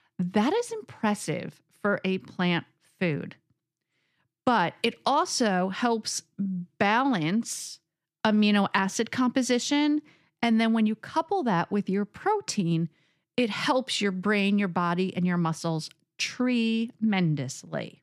that is impressive for a plant food but it also helps balance amino acid composition and then when you couple that with your protein it helps your brain your body and your muscles tremendously